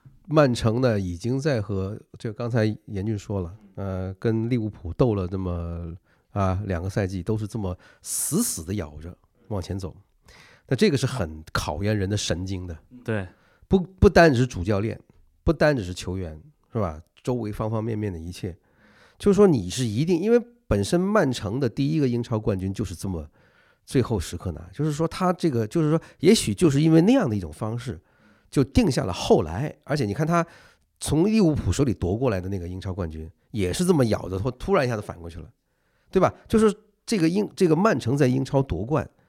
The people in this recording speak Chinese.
曼城呢已经在和就刚才严俊说了，呃，跟利物浦斗了这么。啊，两个赛季都是这么死死的咬着往前走，那这个是很考验人的神经的。对，不不单只是主教练，不单只是球员，是吧？周围方方面面的一切，就是说你是一定，因为本身曼城的第一个英超冠军就是这么最后时刻拿，就是说他这个就是说也许就是因为那样的一种方式，就定下了后来。而且你看他从利物浦手里夺过来的那个英超冠军，也是这么咬着，突然一下子反过去了。对吧？就是这个英这个曼城在英超夺冠